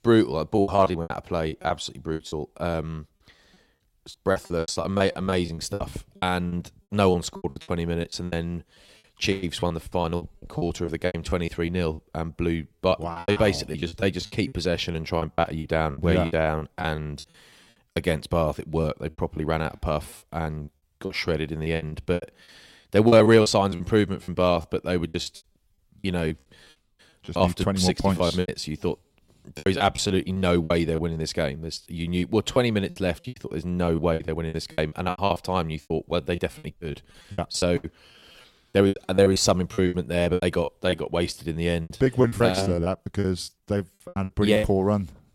Brutal, the ball hardly went out of play. Absolutely brutal. Um, it was breathless, like amazing stuff. And no one scored for twenty minutes, and then Chiefs won the final quarter of the game twenty-three 0 and blue But wow. they basically just they just keep possession and try and batter you down and wear yeah. you down. And against Bath, it worked. They properly ran out of puff and got shredded in the end. But there were real signs of improvement from Bath, but they were just, you know, just after sixty-five minutes, you thought there is absolutely no way they're winning this game there's, you knew well 20 minutes left you thought there's no way they're winning this game and at half time you thought well they definitely could yeah so there is there is some improvement there but they got they got wasted in the end big win for uh, exeter though, that because they've had a pretty yeah. poor run